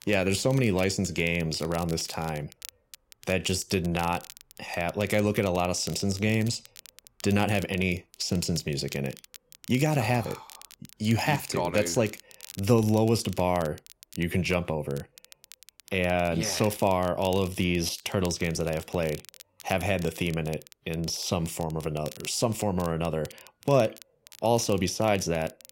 yeah, there's so many licensed games around this time that just did not have like. I look at a lot of Simpsons games did not have any simpsons music in it you got to have it you have God to who? that's like the lowest bar you can jump over and yeah. so far all of these turtles games that i have played have had the theme in it in some form of another, or another some form or another but also besides that